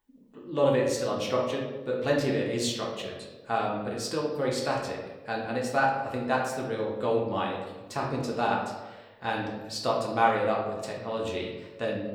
A lot of it is still unstructured, but plenty of it is structured. Um, but it's still very static. and And it's that I think that's the real gold mine. If you can tap into that, and start to marry it up with technology, then